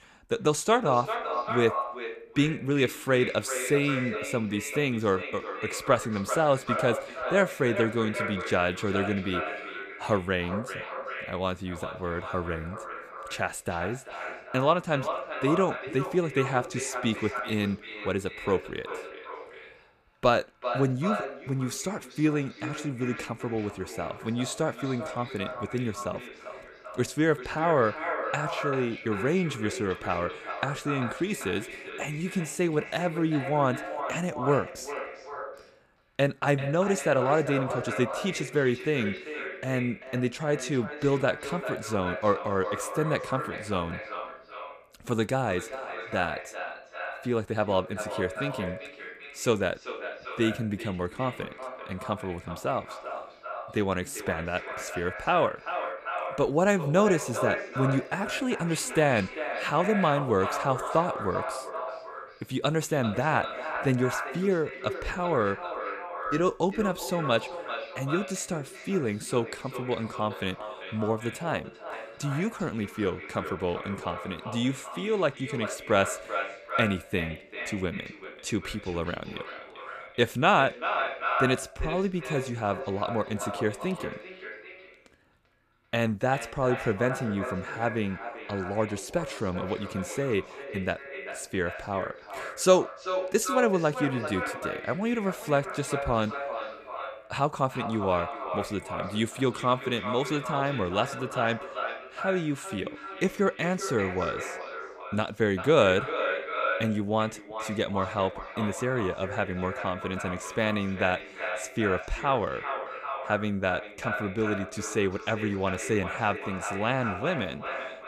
that they'll start off with being really afraid of saying some of these things or, or expressing themselves because they're afraid they're going to be judged or they're going to be Harangued, I wanted to use that word. Harangued, chastised, and a lot of times they don't. They feel like they have to speak within what is appropriate. But when you when you start feeling actually really comfortable with yourself, when you start feeling confident within yourself, your sphere of power actually your range of your sphere of power actually increases, and you can say whatever you want, and it works. And I've noticed that a lot of dating coaches they teach this very thing. And, and they try to build that comfort zone or, or extend that comfort zone for the guys that feel like they have a lot of insecure thinking so that they can become more confident and comfortable with themselves they want to expand that sphere of power but what i've noticed is that when you actually understand how the mind works how thought works if you understand that then your sphere of power it'll open up so much and you'll just start feeling so comfortable and confident more of the time. Do you currently feel comfortable and confident? Do you feel like you can express anything to women, to people around you? If not, then it's probably because you have a lot more insecure thinking. And that's probably preventing you from having a larger spectrum of what you can say in that sphere of power. So, this is what I would like you to do today. I want you to reflect just upon how confident you are most of the time do you feel confident most of the time or less of the time how do you feel if your answer was not very good and you want to get more help in this area of having more confidence and expanding that sphere of power having that comfortability to say whatever you want to say and have things land women